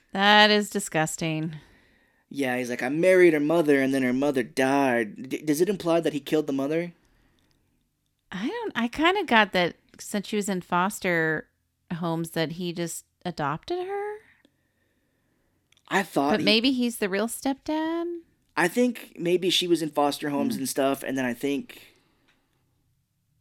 That is disgusting. Yeah, he's like, I married her mother and then her mother died. D- Does it imply that he killed the mother? I don't, I kind of got that since she was in foster homes that he just adopted her. I thought, but he, maybe he's the real stepdad. I think maybe she was in foster homes mm-hmm. and stuff. And then I think,